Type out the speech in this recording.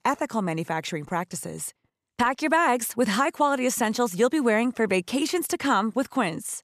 ethical manufacturing practices. Pack your bags with high-quality essentials you'll be wearing for vacations to come with Quince.